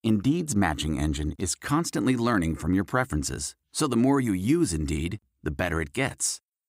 Indeed's matching engine is constantly learning from your preferences. So the more you use Indeed, the better it gets.